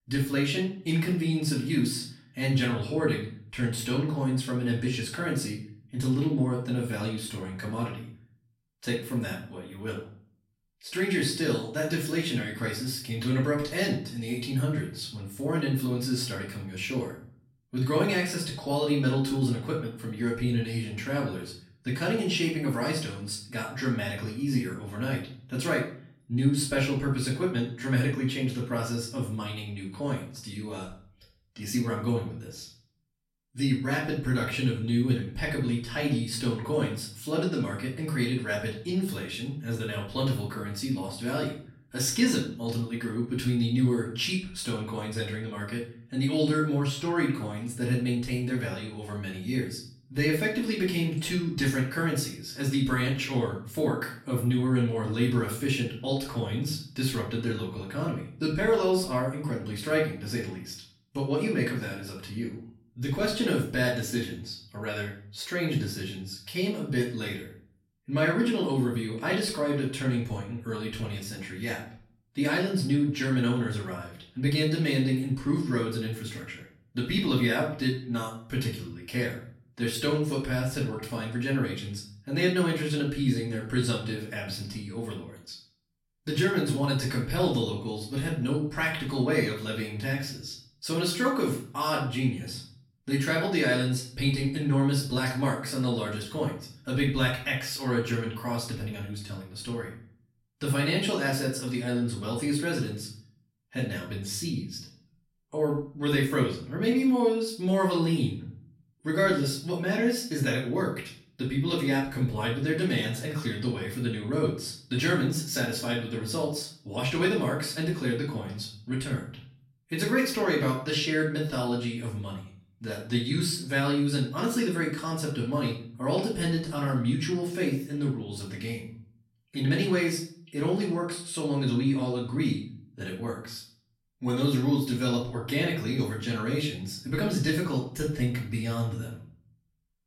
deflation, inconvenience of use, and general hoarding turned stone coins from an ambitious currency. Into little more than a value storing commodity. Take from that what you will. Stranger still, that deflationary crisis came to an abrupt end in the 1800s when foreign influences started coming ashore. With growing access to quality metal tools and equipment from European and Asian travelers, the cutting and shaping of rye stones got dramatically easier overnight. That's right, new special purpose equipment dramatically changed the process of mining new coins. Do you, uh, do you see where I'm going with this? The rapid production of new and impeccably tidy stone coins flooded the market and created rapid inflation as the now plentiful currency lost value. A schism ultimately grew between the newer, cheap stone coins entering the market and the older, more storied coins that had maintained their value over many years. They effectively became two different currencies as the branch, or fork, of newer and more labor efficient altcoins disrupted their local economy. The parallels are incredibly striking, to say the least. But what you make of that is up to you. The question of bad decisions, or rather strange decisions, came a bit later. In my original overview, I described a turning point in early 20th century Yap. The island's new German owners arrived and began demanding improved roads and infrastructure. The people of Yap did not particularly care. Their stone footpaths had worked fine for generations, and they had no interest in appeasing their presumptive absentee overlords. The Germans wanted to compel the locals but had no practical way of levying taxes. So, in a stroke of odd genius, they traveled the islands, painting enormous black marks on the largest coins—a big black X or a German cross, depending on who's telling the story. The financial assets of the island's wealthiest residents had now been seized, or were they frozen? Or maybe it was more of a lien. Regardless, what matters is that it worked. The people of Yap complied with their demands and cleared the way for the new roads. The Germans, satisfied with the results, washed away the marks and declared the coins returned. It's a great story about the shared mythology of money. That the use, values, and honestly the very concept of money are all dependent on our mutual faith in the rules of the game. In many ways, it only works so long as we all agree that it works. When those rules develop organically over generations, it becomes difficult to think beyond them.